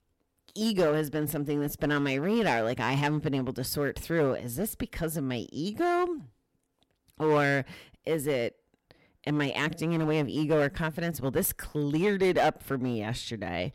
ego has been something that's been on my radar. Like I haven't been able to sort through is this because of my ego? Or is it, am I acting in a way of ego or confidence? Well, this cleared it up for me yesterday,